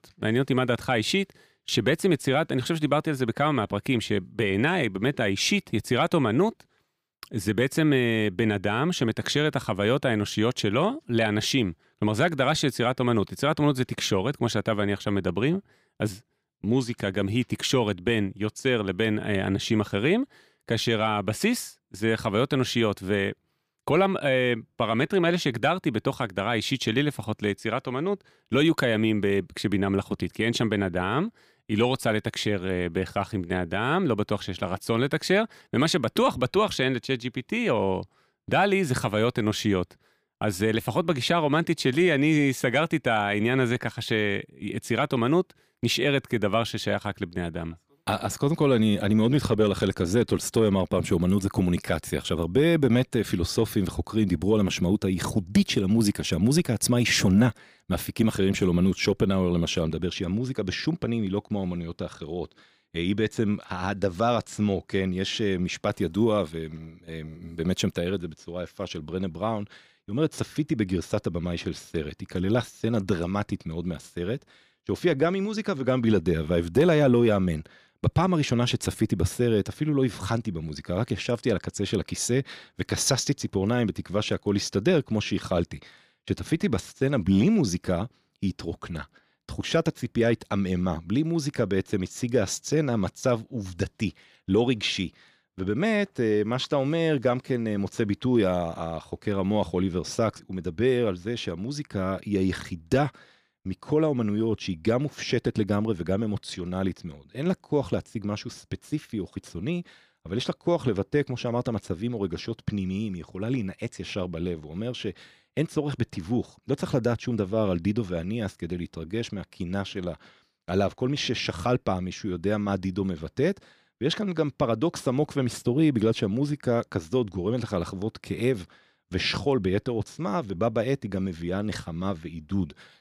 מעניין אותי מה דעתך האישית, שבעצם יצירת, אני חושב שדיברתי על זה בכמה מהפרקים, שבעיניי באמת האישית, יצירת אומנות, זה בעצם בן אדם שמתקשר את החוויות האנושיות שלו לאנשים. כלומר, זו הגדרה של יצירת אמנות. יצירת אמנות זה תקשורת, כמו שאתה ואני עכשיו מדברים, אז מוזיקה גם היא תקשורת בין יוצר לבין אנשים אחרים, כאשר הבסיס זה חוויות אנושיות. ו... כל הפרמטרים האלה שהגדרתי בתוך ההגדרה האישית שלי לפחות ליצירת אומנות לא יהיו קיימים כשבינה מלאכותית, כי אין שם בן אדם, היא לא רוצה לתקשר בהכרח עם בני אדם, לא בטוח שיש לה רצון לתקשר, ומה שבטוח בטוח שאין לצ'אט ג'י פי טי או דלי זה חוויות אנושיות. אז לפחות בגישה הרומנטית שלי אני סגרתי את העניין הזה ככה שיצירת אומנות נשארת כדבר ששייך רק לבני אדם. אז קודם כל אני אני מאוד מתחבר לחלק הזה טולסטוי אמר פעם שאומנות זה קומוניקציה עכשיו הרבה באמת פילוסופים וחוקרים דיברו על המשמעות הייחודית של המוזיקה שהמוזיקה עצמה היא שונה מאפיקים אחרים של אומנות שופנהאור למשל מדבר שהיא המוזיקה בשום פנים היא לא כמו האומנויות האחרות היא בעצם הדבר עצמו כן יש משפט ידוע ובאמת שמתאר את זה בצורה יפה של ברנר בראון היא אומרת צפיתי בגרסת הבמאי של סרט היא כללה סצנה דרמטית מאוד מהסרט שהופיע גם ממוזיקה וגם בלעדיה וההבדל היה לא יאמן. בפעם הראשונה שצפיתי בסרט אפילו לא הבחנתי במוזיקה, רק ישבתי על הקצה של הכיסא וקססתי ציפורניים בתקווה שהכל יסתדר כמו שהחלתי. כשצפיתי בסצנה בלי מוזיקה היא התרוקנה. תחושת הציפייה התעמעמה, בלי מוזיקה בעצם הציגה הסצנה מצב עובדתי, לא רגשי. ובאמת, מה שאתה אומר גם כן מוצא ביטוי החוקר המוח אוליבר סאקס, הוא מדבר על זה שהמוזיקה היא היחידה מכל האומנויות שהיא גם מופשטת לגמרי וגם אמוציונלית מאוד. אין לה כוח להציג משהו ספציפי או חיצוני, אבל יש לה כוח לבטא, כמו שאמרת, מצבים או רגשות פנימיים. היא יכולה להינעץ ישר בלב. הוא אומר שאין צורך בתיווך. לא צריך לדעת שום דבר על דידו ואניאס כדי להתרגש מהקינה שלה עליו. כל מי ששכל פעם, מישהו יודע מה דידו מבטאת, ויש כאן גם פרדוקס עמוק ומסתורי בגלל שהמוזיקה כזאת גורמת לך לחוות כאב. ושכול ביתר עוצמה ובה בעת היא גם מביאה נחמה ועידוד.